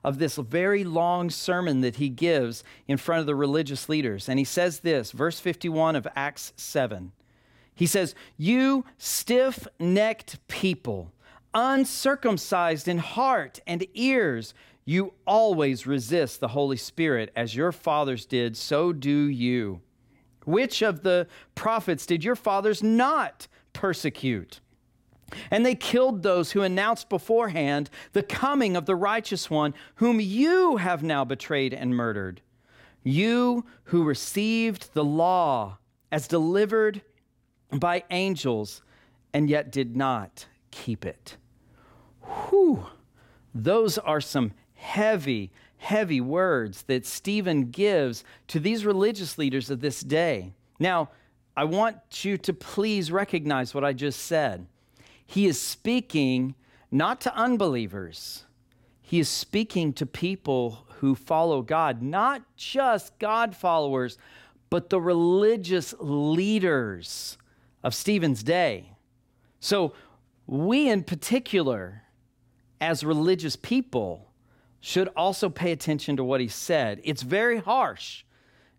of this very long sermon that he gives in front of the religious leaders. And he says this, verse 51 of Acts 7. He says, You stiff necked people, uncircumcised in heart and ears, you always resist the Holy Spirit. As your fathers did, so do you. Which of the prophets did your fathers not persecute? And they killed those who announced beforehand the coming of the righteous one, whom you have now betrayed and murdered. You who received the law as delivered by angels and yet did not keep it. Whew, those are some heavy, heavy words that Stephen gives to these religious leaders of this day. Now, I want you to please recognize what I just said. He is speaking not to unbelievers. He is speaking to people who follow God, not just God followers, but the religious leaders of Stephen's day. So, we in particular, as religious people, should also pay attention to what he said. It's very harsh